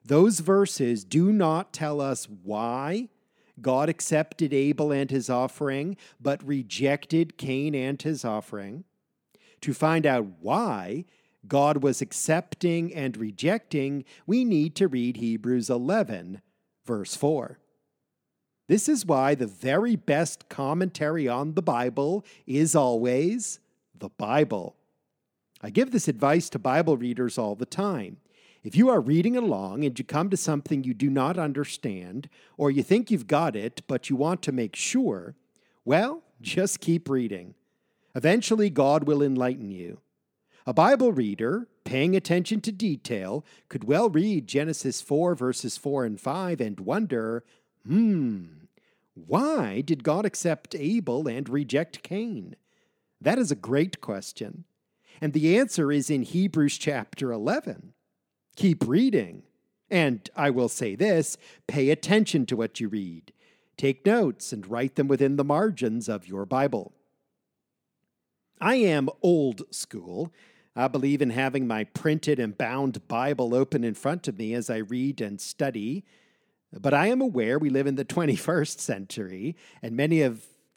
Those verses do not tell us why God accepted Abel and his offering, but rejected Cain and his offering. To find out why God was accepting and rejecting, we need to read Hebrews 11, verse 4. This is why the very best commentary on the Bible is always. The Bible. I give this advice to Bible readers all the time. If you are reading along and you come to something you do not understand, or you think you've got it but you want to make sure, well, just keep reading. Eventually, God will enlighten you. A Bible reader paying attention to detail could well read Genesis 4 verses 4 and 5 and wonder hmm, why did God accept Abel and reject Cain? That is a great question. And the answer is in Hebrews chapter 11. Keep reading. And I will say this pay attention to what you read. Take notes and write them within the margins of your Bible. I am old school. I believe in having my printed and bound Bible open in front of me as I read and study. But I am aware we live in the 21st century, and many of